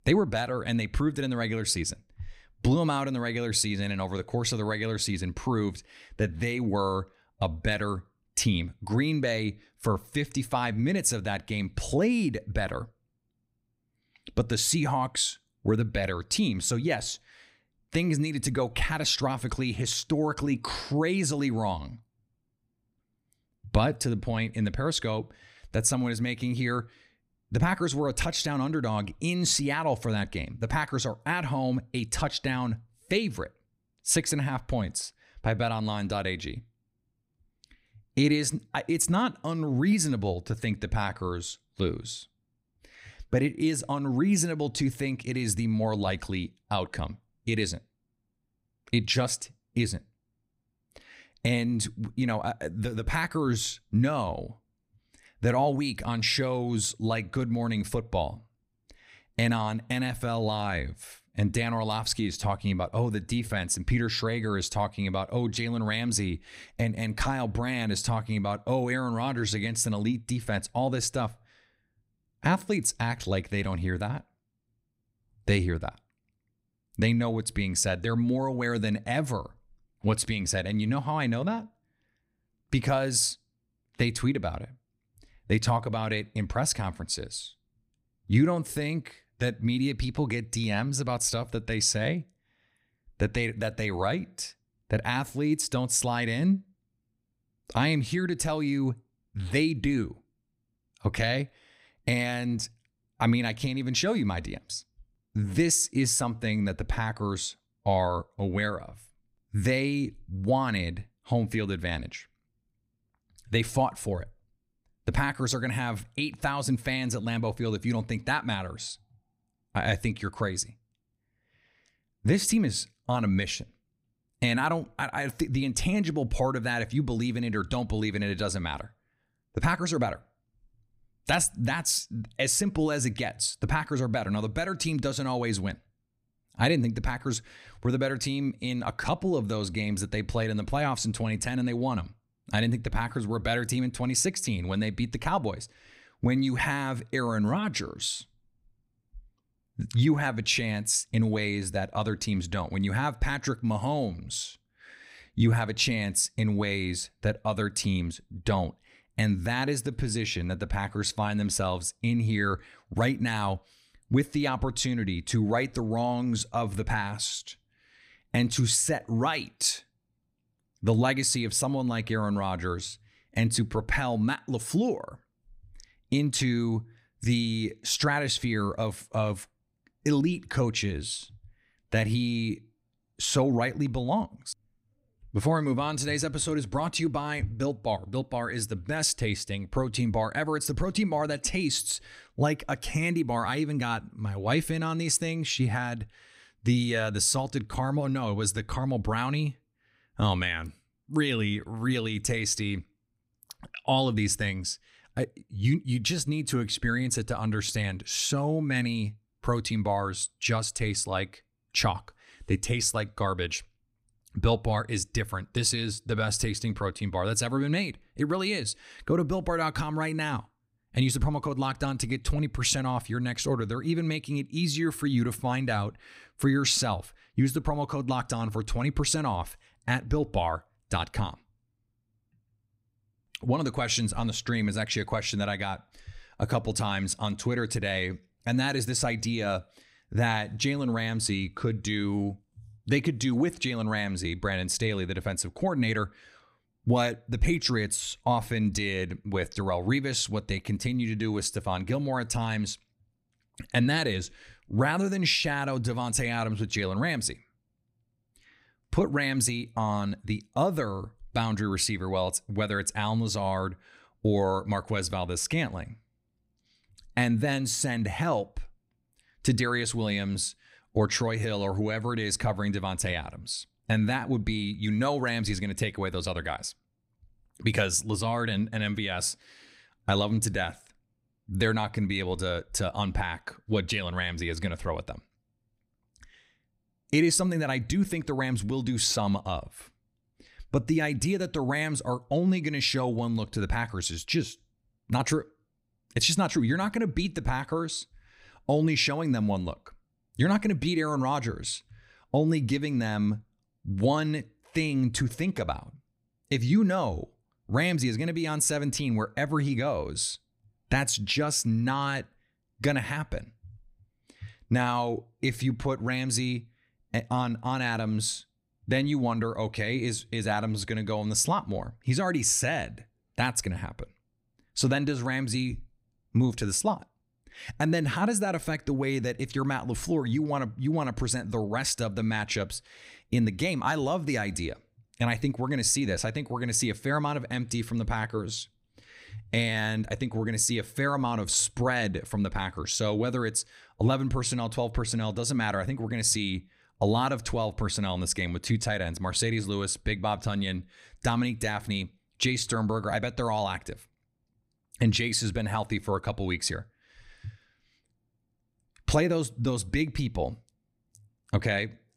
They were better and they proved it in the regular season. Blew them out in the regular season and over the course of the regular season proved that they were a better team. Green Bay, for 55 minutes of that game, played better, but the Seahawks were the better team. So, yes. Things needed to go catastrophically, historically, crazily wrong. But to the point in the Periscope that someone is making here, the Packers were a touchdown underdog in Seattle for that game. The Packers are at home, a touchdown favorite. Six and a half points by BetOnline.ag. It is it's not unreasonable to think the Packers lose, but it is unreasonable to think it is the more likely outcome. It isn't. It just isn't. And, you know, the, the Packers know that all week on shows like Good Morning Football and on NFL Live, and Dan Orlovsky is talking about, oh, the defense, and Peter Schrager is talking about, oh, Jalen Ramsey, and, and Kyle Brand is talking about, oh, Aaron Rodgers against an elite defense, all this stuff. Athletes act like they don't hear that. They hear that they know what's being said. They're more aware than ever what's being said. And you know how I know that? Because they tweet about it. They talk about it in press conferences. You don't think that media people get DMs about stuff that they say, that they that they write that athletes don't slide in? I am here to tell you they do. Okay? And I mean, I can't even show you my DMs. This is something that the Packers are aware of. They wanted home field advantage. They fought for it. The Packers are going to have eight thousand fans at Lambeau Field. If you don't think that matters, I think you're crazy. This team is on a mission, and I don't. I, I the intangible part of that. If you believe in it or don't believe in it, it doesn't matter. The Packers are better. That's, that's as simple as it gets. The Packers are better. Now, the better team doesn't always win. I didn't think the Packers were the better team in a couple of those games that they played in the playoffs in 2010 and they won them. I didn't think the Packers were a better team in 2016 when they beat the Cowboys. When you have Aaron Rodgers, you have a chance in ways that other teams don't. When you have Patrick Mahomes, you have a chance in ways that other teams don't. And that is the position that the Packers find themselves in here right now with the opportunity to right the wrongs of the past and to set right the legacy of someone like Aaron Rodgers and to propel Matt LaFleur into the stratosphere of, of elite coaches that he so rightly belongs. Before I move on, today's episode is brought to you by Built Bar. Built Bar is the best tasting protein bar ever. It's the protein bar that tastes like a candy bar. I even got my wife in on these things. She had the uh, the salted caramel. No, it was the caramel brownie. Oh, man. Really, really tasty. All of these things. I, you You just need to experience it to understand. So many protein bars just taste like chalk, they taste like garbage. Built Bar is different. This is the best tasting protein bar that's ever been made. It really is. Go to builtbar.com right now and use the promo code locked to get twenty percent off your next order. They're even making it easier for you to find out for yourself. Use the promo code locked on for twenty percent off at builtbar.com. One of the questions on the stream is actually a question that I got a couple times on Twitter today, and that is this idea that Jalen Ramsey could do. They could do with Jalen Ramsey, Brandon Staley, the defensive coordinator, what the Patriots often did with Darrell Revis, what they continue to do with Stephon Gilmore at times. And that is rather than shadow Devontae Adams with Jalen Ramsey, put Ramsey on the other boundary receiver. Well, it's, whether it's Al Lazard or Marquez Valdez Scantling, and then send help to Darius Williams. Or Troy Hill, or whoever it is covering Devontae Adams. And that would be, you know, Ramsey is going to take away those other guys because Lazard and, and MVS, I love them to death. They're not going to be able to, to unpack what Jalen Ramsey is going to throw at them. It is something that I do think the Rams will do some of. But the idea that the Rams are only going to show one look to the Packers is just not true. It's just not true. You're not going to beat the Packers only showing them one look. You're not going to beat Aaron Rodgers only giving them one thing to think about. If you know Ramsey is going to be on 17 wherever he goes, that's just not going to happen. Now, if you put Ramsey on, on Adams, then you wonder okay, is, is Adams going to go in the slot more? He's already said that's going to happen. So then does Ramsey move to the slot? And then, how does that affect the way that if you're Matt Lafleur, you want to you want to present the rest of the matchups in the game? I love the idea, and I think we're going to see this. I think we're going to see a fair amount of empty from the Packers, and I think we're going to see a fair amount of spread from the Packers. So whether it's eleven personnel, twelve personnel, doesn't matter. I think we're going to see a lot of twelve personnel in this game with two tight ends: Mercedes Lewis, Big Bob Tunyon, Dominique Daphne, Jace Sternberger. I bet they're all active, and Jace has been healthy for a couple weeks here. Play those, those big people, okay?